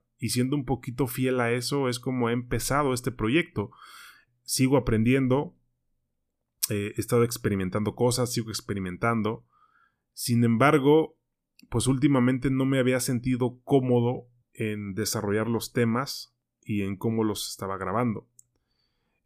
y siendo un poquito fiel a eso es como he empezado este proyecto. Sigo aprendiendo, eh, he estado experimentando cosas, sigo experimentando, sin embargo, pues últimamente no me había sentido cómodo en desarrollar los temas y en cómo los estaba grabando.